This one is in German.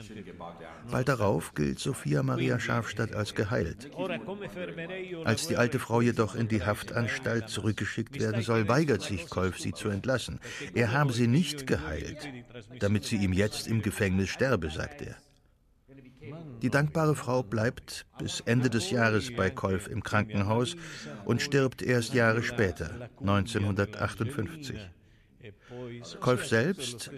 Bald darauf gilt Sophia Maria Schafstadt als geheilt. Als die alte Frau jedoch in die Haftanstalt zurückgeschickt werden soll, weigert sich Kolf, sie zu entlassen. Er habe sie nicht geheilt, damit sie ihm jetzt im Gefängnis sterbe, sagt er. Die dankbare Frau bleibt bis Ende des Jahres bei Kolf im Krankenhaus und stirbt erst Jahre später, 1958. Kolf selbst